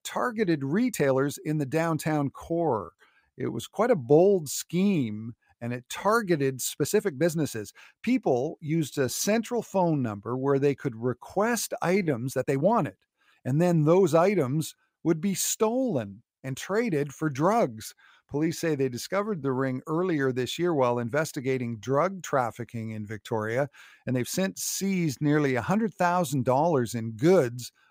targeted retailers in the downtown core. It was quite a bold scheme and it targeted specific businesses. People used a central phone number where they could request items that they wanted, and then those items would be stolen and traded for drugs. Police say they discovered the ring earlier this year while investigating drug trafficking in Victoria, and they've since seized nearly $100,000 in goods,